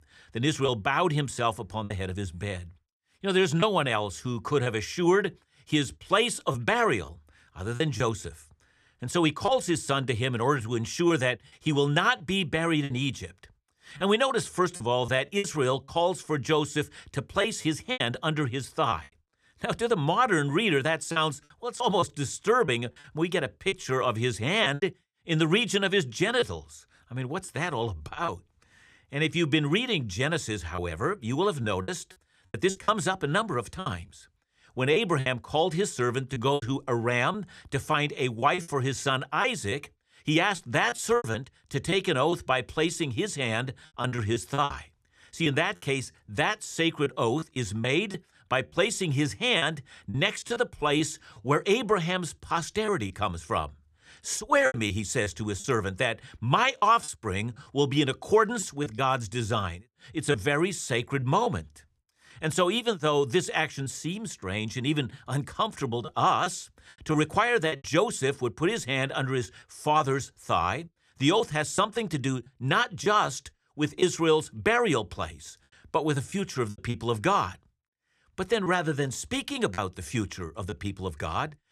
Then Israel bowed himself upon the head of his bed. You know, there is no one else who could have assured his place of burial other than Joseph. And so he calls his son to him in order to ensure that he will not be buried in Egypt. And we notice first of all that Israel calls for Joseph to place his hand under his thigh. Now to the modern reader that sounds well it's almost disturbing we get a picture of his hand in the region of his genitals. I mean what's that all about? And if you've been reading Genesis however you will have noticed that this comes up a number of times. When Abraham called his servant to go to Aram to find a wife for his son Isaac he asked that servant to take an oath by placing his hand under his thigh. See, in that case, that sacred oath is made by placing his hand next to the place where Abraham's posterity comes from. Swear to me, he says to his servant, that my offspring will be in accordance with God's design. It's a very sacred moment. And so even though this action seems strange and even uncomfortable to us to require that Joseph would put his hand under his father's thigh the oath has something to do not just with Israel's burial place but with the future of the people of God but then rather than speaking about the future of the people of God